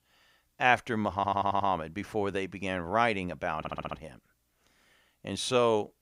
After Muhammad, before they began writing about him. And so,